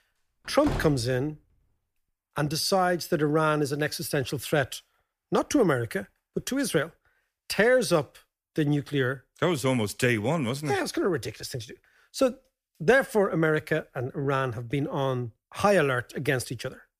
trump comes in and decides that iran is an existential threat not to america but to israel tears up the nuclear. That was almost day one, wasn't it? Yeah, it was kind of a ridiculous thing to do. So, therefore, America and Iran have been on high alert against each other.